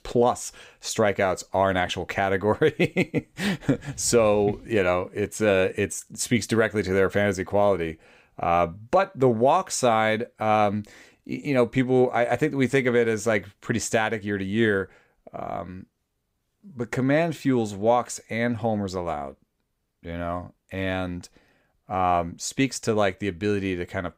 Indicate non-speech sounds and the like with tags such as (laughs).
plus strikeouts are an actual category (laughs) so you know it's a uh, it speaks directly to their fantasy quality uh, but the walk side um, you know people i, I think that we think of it as like pretty static year to year um, but command fuels walks and homers allowed you know and um, speaks to like the ability to kind of